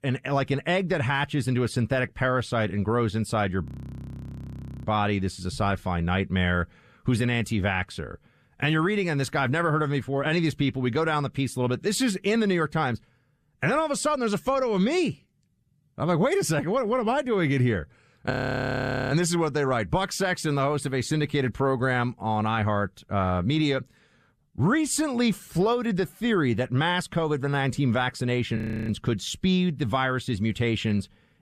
and like an egg that hatches into a synthetic parasite and grows inside your body. This is a sci fi nightmare. Who's an anti-vaxxer? And you're reading, on this guy, I've never heard of him before, any of these people. We go down the piece a little bit. This is in the New York Times. And then all of a sudden, there's a photo of me. I'm like, wait a second, what, what am I doing in here? And this is what they write Buck Sexton, the host of a syndicated program on iHeart uh, Media, recently floated the theory that mass COVID 19 vaccinations could speed the virus's mutations